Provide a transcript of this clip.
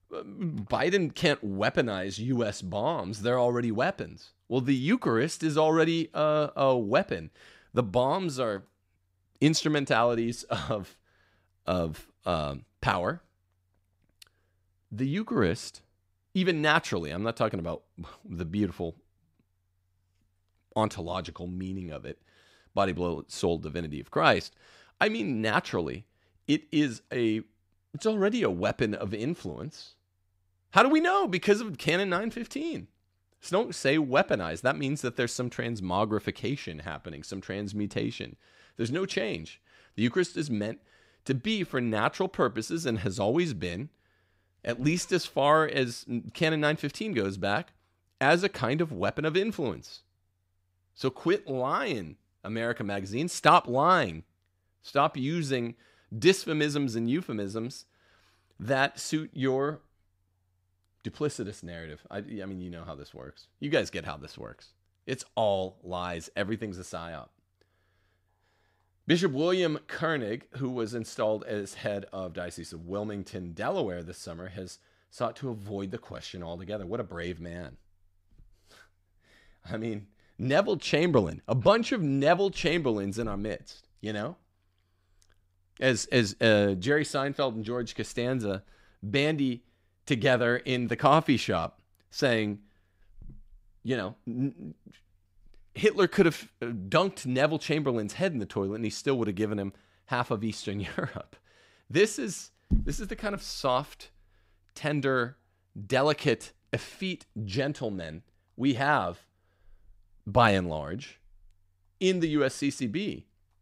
Biden can't weaponize U.S. bombs, they're already weapons. Well, the Eucharist is already a, a weapon, the bombs are instrumentalities of, of uh, power. The Eucharist, even naturally, I'm not talking about the beautiful ontological meaning of it—body, blood, soul, divinity of Christ. I mean naturally, it is a—it's already a weapon of influence. How do we know? Because of Canon Nine Fifteen. So don't say weaponized. That means that there's some transmogrification happening, some transmutation. There's no change. The Eucharist is meant to be for natural purposes and has always been. At least as far as Canon 915 goes back, as a kind of weapon of influence. So quit lying, America Magazine. Stop lying. Stop using dysphemisms and euphemisms that suit your duplicitous narrative. I, I mean, you know how this works. You guys get how this works. It's all lies, everything's a psyop bishop william koenig, who was installed as head of diocese of wilmington, delaware this summer, has sought to avoid the question altogether. what a brave man. i mean, neville chamberlain, a bunch of neville chamberlains in our midst, you know, as, as uh, jerry seinfeld and george costanza bandy together in the coffee shop saying, you know. N- Hitler could have dunked Neville Chamberlain's head in the toilet and he still would have given him half of Eastern Europe. This is, this is the kind of soft, tender, delicate, effete gentlemen we have, by and large, in the USCCB.